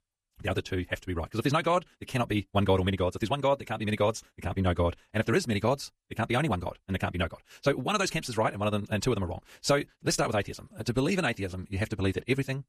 The other two have to be right. Because if there's no God, there cannot be one God or many gods. If there's one God, there can't be many gods. There can't be no God. And if there is many gods, There can't be only one God and there can't be no God. So one of those camps is right and one of them and two of them are wrong. So let's start with atheism. Uh, To believe in atheism, you have to believe that everything